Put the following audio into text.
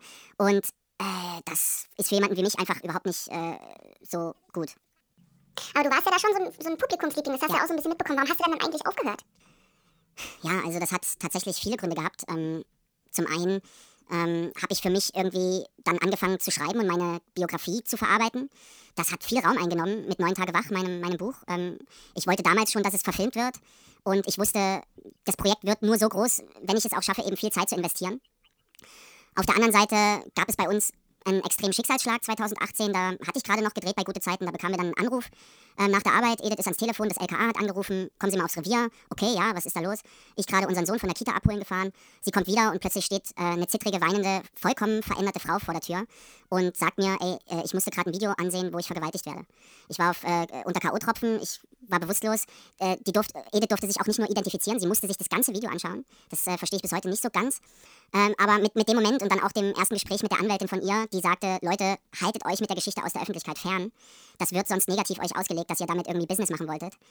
Und äh, das ist für jemanden wie mich einfach überhaupt nicht äh, so. Gut. Aber du warst ja da schon so ein, so ein Publikumsliebling, das hast du ja. ja auch so ein bisschen mitbekommen. Warum hast du denn dann eigentlich aufgehört? Ja, also das hat tatsächlich viele Gründe gehabt. Ähm, zum einen ähm, habe ich für mich irgendwie dann angefangen zu schreiben und meine Biografie zu verarbeiten. Das hat viel Raum eingenommen, mit neun Tage wach, meinem, meinem Buch. Ähm, ich wollte damals schon, dass es verfilmt wird. Und ich wusste, das Projekt wird nur so groß, wenn ich es auch schaffe, eben viel Zeit zu investieren. Auf der anderen Seite gab es bei uns einen extremen Schicksalsschlag 2018. Da hatte ich gerade noch gedreht bei Gute Zeiten. Da bekamen wir dann einen Anruf äh, nach der Arbeit. Edith ist ans Telefon, das LKA hat angerufen. Kommen Sie mal aufs Revier. Okay, ja, was ist da los? Ich gerade unseren Sohn von der Kita abholen gefahren. Sie kommt wieder und plötzlich steht äh, eine zittrige, weinende, vollkommen veränderte Frau vor der Tür und sagt mir: Ey, äh, ich musste gerade ein Video ansehen, wo ich vergewaltigt werde. Ich war auf, äh, unter K.O.-Tropfen, ich war bewusstlos. Äh, die durft, Edith durfte sich auch nicht nur identifizieren, sie musste sich das ganze Video anschauen. Das äh, verstehe ich bis heute nicht so ganz. Ähm, aber mit, mit dem Moment und dann auch dem ersten Gespräch mit der Anwältin von ihr, die sagte, Leute, haltet euch mit der Geschichte aus der Öffentlichkeit fern, das wird sonst negativ euch ausgelegt, dass ihr damit irgendwie Business machen wolltet,